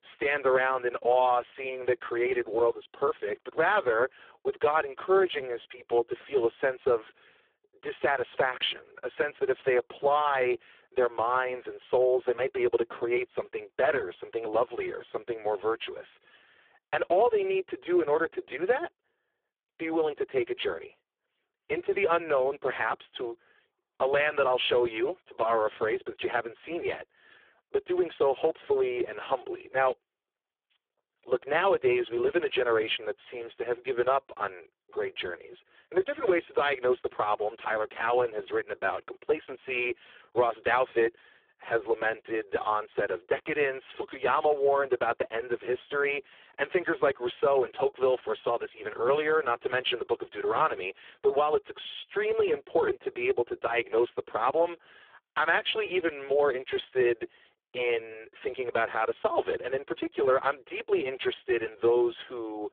stand around in awe, seeing the created world as perfect, but rather with God encouraging his people to feel a sense of. Dissatisfaction, a sense that if they apply their minds and souls, they might be able to create something better, something lovelier, something more virtuous. And all they need to do in order to do that, be willing to take a journey into the unknown, perhaps to a land that I'll show you, to borrow a phrase, but that you haven't seen yet, but doing so hopefully and humbly. Now, Look, nowadays, we live in a generation that seems to have given up on great journeys. And there are different ways to diagnose the problem. Tyler Cowan has written about complacency. Ross Douthit has lamented the onset of decadence. Fukuyama warned about the end of history. And thinkers like Rousseau and Tocqueville foresaw this even earlier, not to mention the book of Deuteronomy. But while it's extremely important to be able to diagnose the problem, I'm actually even more interested. In thinking about how to solve it. And in particular, I'm deeply interested in those who,